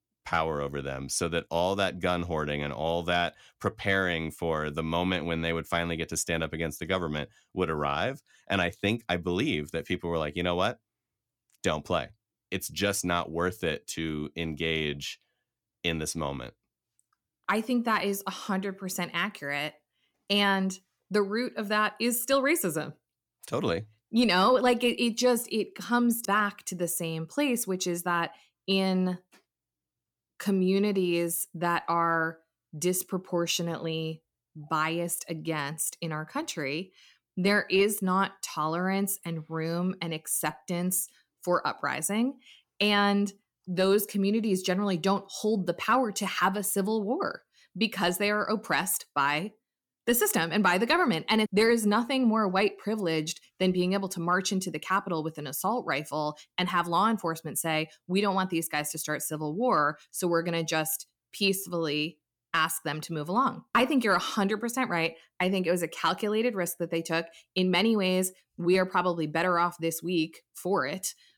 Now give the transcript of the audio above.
power over them so that all that gun hoarding and all that preparing for the moment when they would finally get to stand up against the government would arrive and I think I believe that people were like you know what don't play it's just not worth it to engage in this moment I think that is 100% accurate and the root of that is still racism Totally You know like it, it just it comes back to the same place which is that in Communities that are disproportionately biased against in our country, there is not tolerance and room and acceptance for uprising. And those communities generally don't hold the power to have a civil war because they are oppressed by. The system and by the government, and if, there is nothing more white privileged than being able to march into the Capitol with an assault rifle and have law enforcement say, "We don't want these guys to start civil war, so we're going to just peacefully ask them to move along." I think you're hundred percent right. I think it was a calculated risk that they took. In many ways, we are probably better off this week for it,